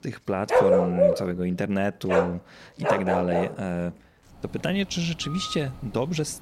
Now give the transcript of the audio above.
tych platform, całego internetu i tak dalej. Yy, to pytanie, czy rzeczywiście dobrze